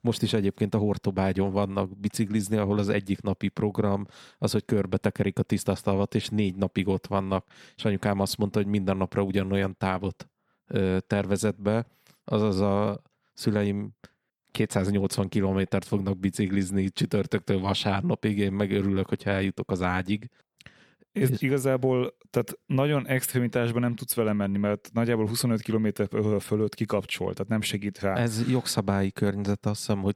Most is egyébként a Hortobágyon vannak biciklizni, ahol az egyik napi program az, hogy körbe tekerik a tisztasztalat, és négy napig ott vannak. És anyukám azt mondta, hogy minden napra ugyanolyan távot tervezett be. Azaz a szüleim 280 kilométert fognak biciklizni csütörtöktől vasárnapig, én megörülök, hogyha eljutok az ágyig. Én igazából, tehát nagyon extremitásban nem tudsz vele menni, mert nagyjából 25 km fölött kikapcsol, tehát nem segít rá. Ez jogszabályi környezet, azt hiszem,